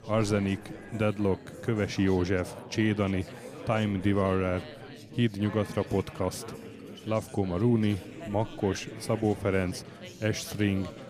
Arzenik, Deadlock, Kövesi József, Csédani, Time Divarer, Hid Nyugatra Podcast, Lavko Maruni, Makkos, Szabó Ferenc, Estring,